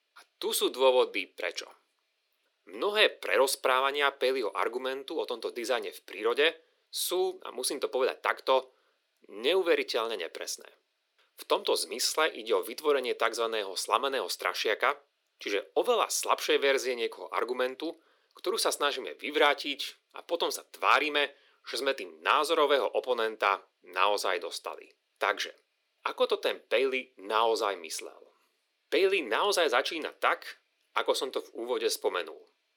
A tu sú dôvody prečo. Mnohé prerozprávania Paleyho argumentu o tomto dizajne v prírode sú, a musím to povedať takto, neuveriteľne nepresné. V tomto zmysle ide o vytvorenie tzv. slameného strašiaka, čiže oveľa slabšej verzie niekoho argumentu, ktorú sa snažíme vyvrátiť a potom sa tvárime, že sme tým názorového oponenta naozaj dostali. Takže, ako to ten Bailey naozaj myslel? Bailey naozaj začína tak, ako som to v úvode spomenul.